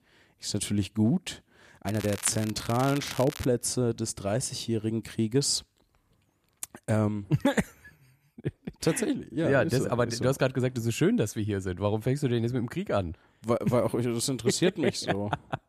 ist natürlich gut, einer der zentralen Schauplätze des 30-jährigen Krieges. Ähm Tatsächlich. Ja, ja das, so, aber so. du hast gerade gesagt, es ist schön, dass wir hier sind. Warum fängst du denn jetzt mit dem Krieg an? Weil, weil auch das interessiert mich so.